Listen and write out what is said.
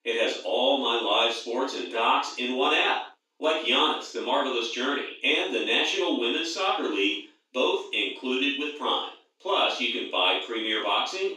It has all my live sports and docs in one app. Like Giannis, The Marvelous Journey, and the National Women's Soccer League, both included with Prime. Plus, you can buy Premier Boxing